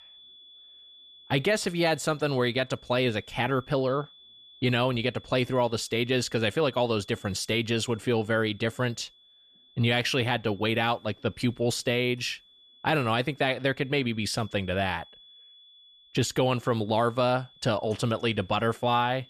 I guess if you had something where you get to play as a caterpillar, you know, and you get to play through all the stages, because I feel like all those different stages would feel very different, and you actually had to wait out like the pupil stage. I don't know. I think that there could maybe be something to that. Just going from larva to ultimately to butterfly.